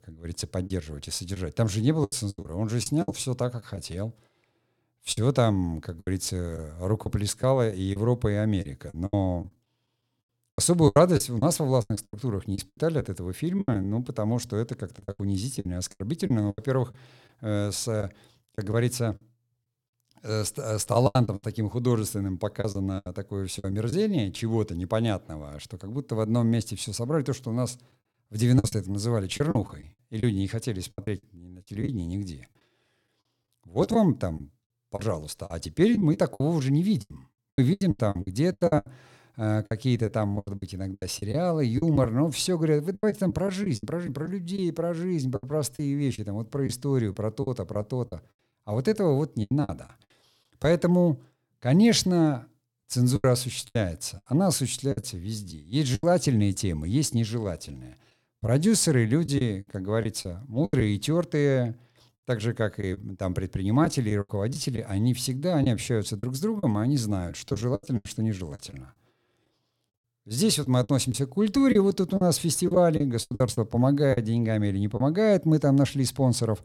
как говорится, поддерживать и содержать? Там же не было цензуры. Он же снял все так, как хотел. Все там, как говорится, рукоплескала и Европа, и Америка. Но особую радость у нас во властных структурах не испытали от этого фильма, ну потому что это как-то так унизительно и оскорбительно. Ну, во-первых, э, с, как говорится, с, с талантом, с таким художественным, показано такое все омерзение чего-то непонятного, что как будто в одном месте все собрали то, что у нас в 90-е это называли чернухой, и люди не хотели смотреть ни на телевидении, нигде. Вот вам там, пожалуйста, а теперь мы такого уже не видим. Мы видим там где-то какие-то там, может быть, иногда сериалы, юмор, но все говорят, вы давайте там про жизнь, про жизнь, про людей, про жизнь, про простые вещи, там вот про историю, про то-то, про то-то. А вот этого вот не надо. Поэтому, конечно, цензура осуществляется. Она осуществляется везде. Есть желательные темы, есть нежелательные. Продюсеры – люди, как говорится, мудрые и тертые, так же, как и там предприниматели и руководители, они всегда они общаются друг с другом, они знают, что желательно, что нежелательно. Здесь вот мы относимся к культуре, вот тут у нас фестивали, государство помогает деньгами или не помогает, мы там нашли спонсоров,